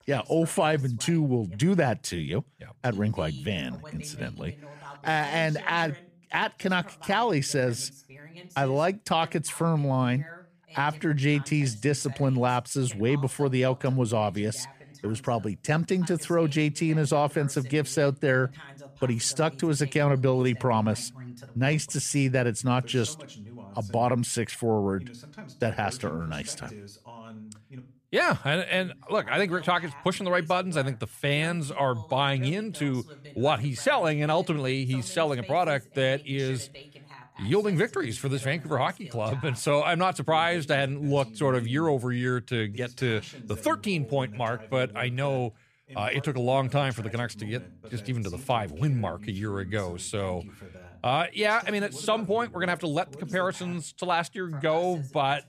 yeah, 05 and 2 will do that to you yep. at Rinkwide Van, incidentally. Uh, and at, at Canuck Cali says, I like Tocket's firm line after JT's discipline lapses way before the outcome was obvious. It was probably tempting to throw JT and his offensive gifts out there, but he stuck to his accountability promise. Nice to see that it's not just a bottom six forward that has to earn ice time. Yeah. And, and look, I think Rick Tockett's is pushing the right buttons. I think the fans are buying into what he's selling. And ultimately, he's selling a product that is yielding victories for this Vancouver hockey club. And so I'm not surprised I hadn't looked sort of year over year to get to the 13 point mark. But I know uh, it took a long time for the Canucks to get just even to the five win mark a year ago. So, uh, yeah, I mean, at some point, we're going to have to let the comparisons to last year go. But